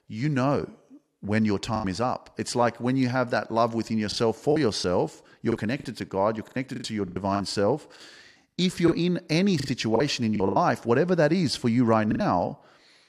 you know when your time is up. It's like when you have that love within yourself for yourself, you're connected to God, you're connected to your divine self. If you're in any situation in your life, whatever that is for you right now,